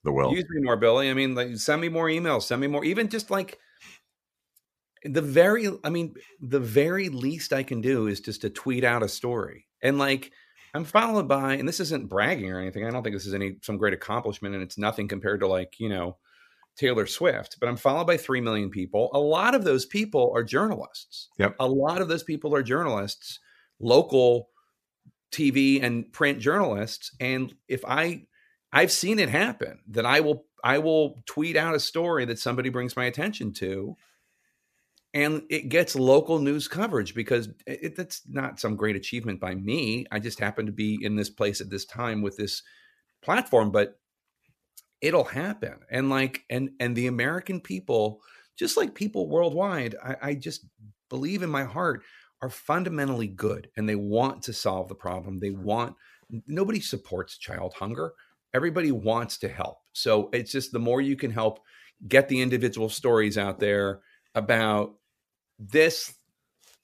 The will use me more, Billy. I mean, like, send me more emails. Send me more. Even just like the very i mean the very least i can do is just to tweet out a story and like i'm followed by and this isn't bragging or anything i don't think this is any some great accomplishment and it's nothing compared to like you know taylor swift but i'm followed by three million people a lot of those people are journalists yep a lot of those people are journalists local tv and print journalists and if i i've seen it happen that i will i will tweet out a story that somebody brings my attention to And it gets local news coverage because that's not some great achievement by me. I just happen to be in this place at this time with this platform. But it'll happen. And like, and and the American people, just like people worldwide, I, I just believe in my heart are fundamentally good, and they want to solve the problem. They want nobody supports child hunger. Everybody wants to help. So it's just the more you can help, get the individual stories out there about this